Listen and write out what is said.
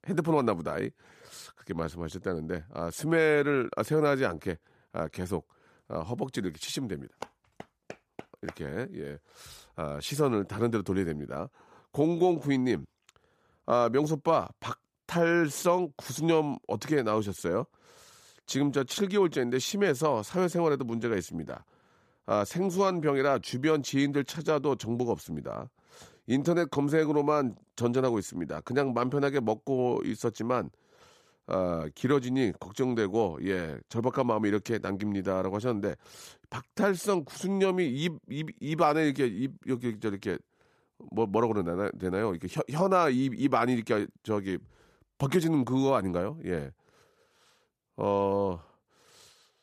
핸드폰 왔나보다 그렇게 말씀하셨다는데 아, 스매를 아, 세어나지 않게 아, 계속 아, 허벅지를 이렇게 치시면 됩니다 이렇게 예 아, 시선을 다른 데로돌려야 됩니다 0092님 아, 명소빠 박 박탈성 구순염 어떻게 나오셨어요? 지금 저 7개월째인데 심해서 사회생활에도 문제가 있습니다. 아, 생수 한 병이라 주변 지인들 찾아도 정보가 없습니다. 인터넷 검색으로만 전전하고 있습니다. 그냥 맘 편하게 먹고 있었지만 아, 길어지니 걱정되고 예, 절박한 마음이 이렇게 남깁니다. 라고 하셨는데 박탈성 구순염이입 입, 입 안에 이렇게, 이렇게 뭐, 뭐라고 그러나요? 되나요? 현아 입, 입 안에 이렇게 저기 벗겨지는 그거 아닌가요? 예. 어,